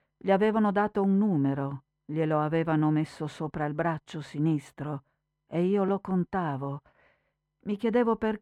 Gli avevano dato un numero. Glielo avevano messo sopra il braccio sinistro. E io lo contavo. Mi chiedevo